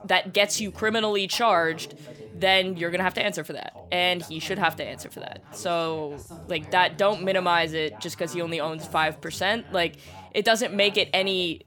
that gets you criminally charged then you're gonna have to answer for that and he should have to answer for that so like that don't minimize it just because he only owns 5% like it doesn't make it any